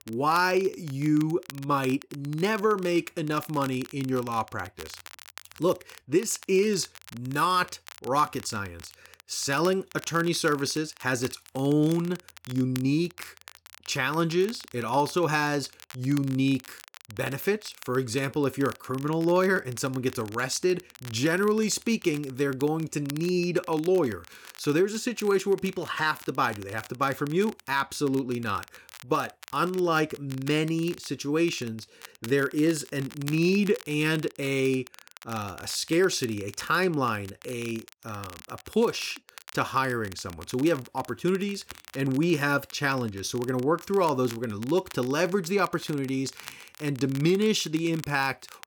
why you might never make enough money in your law practice. Look, this is not rocket science. Selling attorney services has its own unique challenges. It also has unique. Benefits, for example, if you're a criminal lawyer and someone gets arrested, generally speaking, they're going to need a lawyer. So there's a situation where people have to buy. Do they have to buy from you? Absolutely not. But unlike many situations, there is a need and a uh, a scarcity, a timeline, a uh, a push to hiring someone. So we have opportunities and we have challenges. So we're going to work through all those. We're going to look to leverage the opportunities and diminish the impact